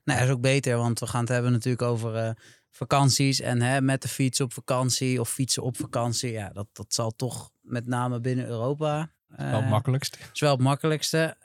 nee, is ook beter, want we gaan het hebben natuurlijk over uh, vakanties en hè, met de fiets op vakantie of fietsen op vakantie. Ja, dat, dat zal toch met name binnen Europa het uh, makkelijkste wel Het makkelijkste, is wel het makkelijkste.